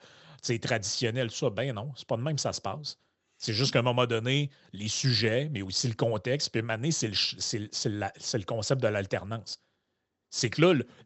euh, traditionnelles, tout ça. Ben non, c'est pas de même que ça se passe. C'est juste qu'à un moment donné, les sujets, mais aussi le contexte. Puis mané c'est, c'est, c'est, c'est le concept de l'alternance. C'est que là,